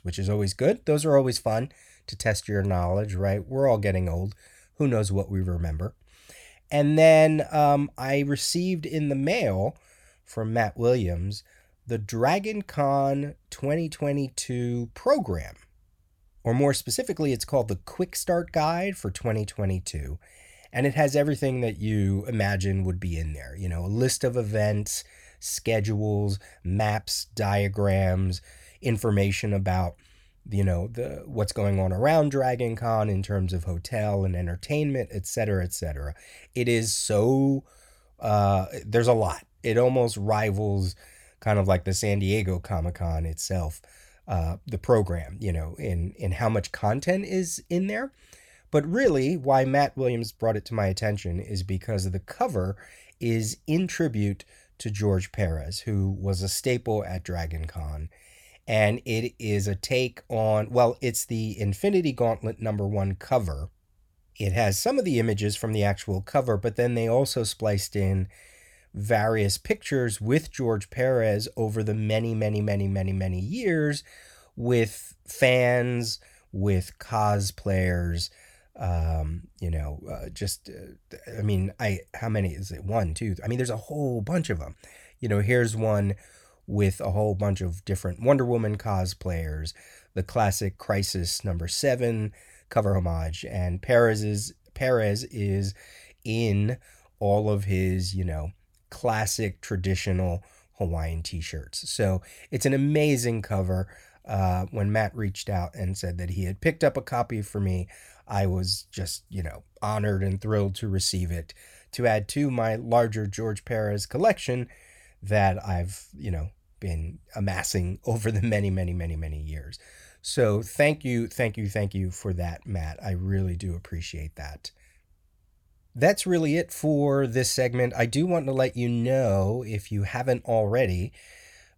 which is always good. Those are always fun to test your knowledge, right? We're all getting old. Who knows what we remember. And then um, I received in the mail from Matt Williams the DragonCon 2022 program, or more specifically, it's called the Quick Start Guide for 2022. And it has everything that you imagine would be in there. You know, a list of events, schedules, maps, diagrams, information about you know the what's going on around Dragon Con in terms of hotel and entertainment, et cetera, et cetera. It is so uh, there's a lot. It almost rivals, kind of like the San Diego Comic Con itself, uh, the program. You know, in in how much content is in there. But really, why Matt Williams brought it to my attention is because the cover is in tribute to George Perez, who was a staple at Dragon Con. And it is a take on, well, it's the Infinity Gauntlet number one cover. It has some of the images from the actual cover, but then they also spliced in various pictures with George Perez over the many, many, many, many, many, many years with fans, with cosplayers. Um, you know, uh, just uh, I mean, I how many is it? One, two? Three. I mean, there's a whole bunch of them. You know, here's one with a whole bunch of different Wonder Woman cosplayers. The classic Crisis number no. seven cover homage, and Perez's Perez is in all of his you know classic traditional Hawaiian t-shirts. So it's an amazing cover. Uh, when Matt reached out and said that he had picked up a copy for me. I was just, you know, honored and thrilled to receive it to add to my larger George Perez collection that I've, you know, been amassing over the many, many, many, many years. So thank you, thank you, thank you for that, Matt. I really do appreciate that. That's really it for this segment. I do want to let you know if you haven't already,